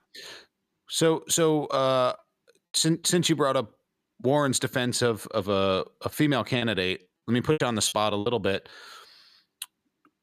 so so uh since, since you brought up Warren's defense of, of a, a female candidate, let me put you on the spot a little bit.